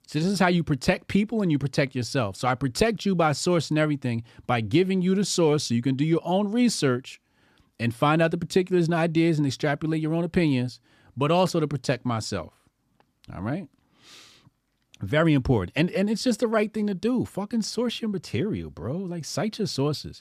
So, this is how you protect people and you protect yourself. So, I protect you by sourcing everything, by giving you the source so you can do your own research and find out the particulars and ideas and extrapolate your own opinions, but also to protect myself. All right. Very important, and and it's just the right thing to do. Fucking source your material, bro. Like cite your sources.